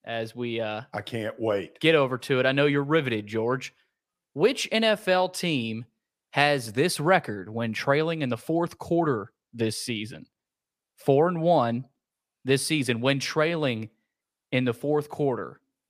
as we uh I can't wait. Get over to it. I know you're riveted, George. Which NFL team has this record when trailing in the fourth quarter this season? Four and one this season when trailing in the fourth quarter